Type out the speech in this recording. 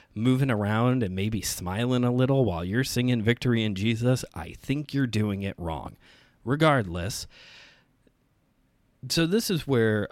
moving around and maybe smiling a little while you're singing victory in jesus, i think you're doing it wrong. regardless. so this is where,